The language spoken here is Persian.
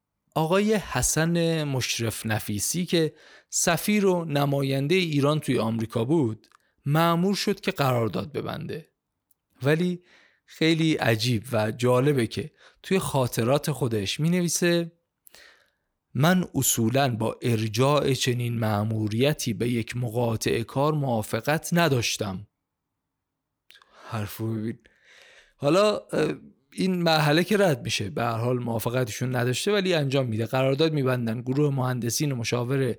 آقای حسن مشرف نفیسی که سفیر و نماینده ایران توی آمریکا بود مأمور شد که قرارداد ببنده ولی خیلی عجیب و جالبه که توی خاطرات خودش می نویسه من اصولا با ارجاع چنین معموریتی به یک مقاطع کار موافقت نداشتم حرفو ببین حالا این محله که رد میشه به هر حال موافقتشون نداشته ولی انجام میده قرارداد میبندن گروه مهندسین و مشاور